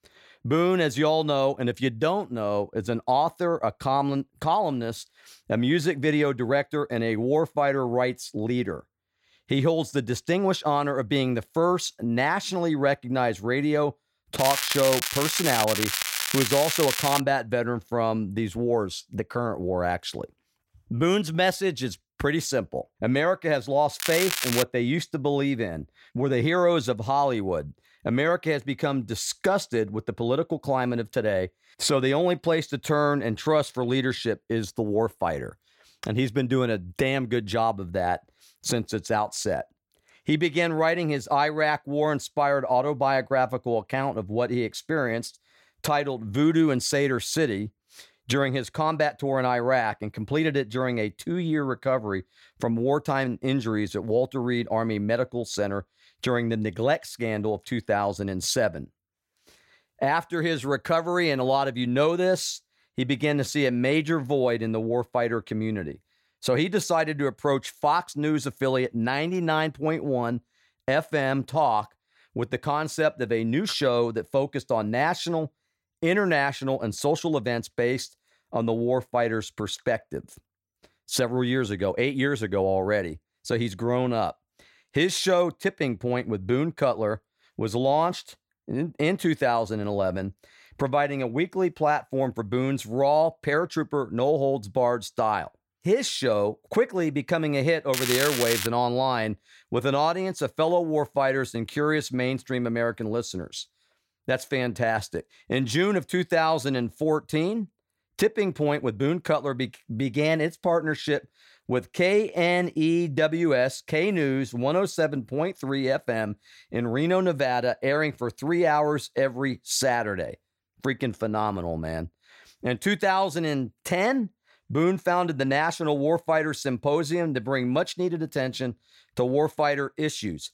Boone, as you all know, and if you don't know, is an author, a com- columnist, a music video director, and a warfighter rights leader. He holds the distinguished honor of being the first nationally recognized radio talk show personality who is also a combat veteran from these wars, the current war, actually. Boone's message is pretty simple. America has lost faith in what they used to believe in. We're the heroes of Hollywood. America has become disgusted with the political climate of today. So the only place to turn and trust for leadership is the warfighter. And he's been doing a damn good job of that since its outset. He began writing his Iraq war-inspired autobiographical account of what he experienced, titled Voodoo and Seder City. During his combat tour in Iraq and completed it during a two year recovery from wartime injuries at Walter Reed Army Medical Center during the neglect scandal of 2007. After his recovery, and a lot of you know this, he began to see a major void in the warfighter community. So he decided to approach Fox News affiliate 99.1 FM Talk with the concept of a new show that focused on national, international, and social events based on the warfighter's perspective. Several years ago, 8 years ago already. So he's grown up. His show Tipping Point with Boone Cutler was launched in, in 2011, providing a weekly platform for Boone's raw, paratrooper, no-holds-barred style. His show quickly becoming a hit over the airwaves and online with an audience of fellow warfighters and curious mainstream American listeners. That's fantastic. In June of 2014, Tipping point with Boone Cutler be- began its partnership with KNEWS K News 107.3 FM in Reno, Nevada, airing for three hours every Saturday. Freaking phenomenal, man. In 2010, Boone founded the National Warfighter Symposium to bring much needed attention to warfighter issues.